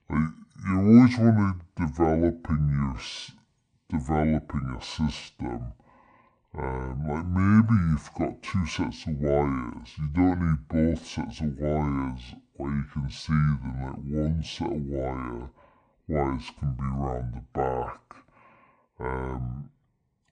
you're always want developing your developing a system. Um, like maybe you've got two sets of wires. You don't need both sets of wires where you can see them. Like one set of wire wires can be around the back. Um,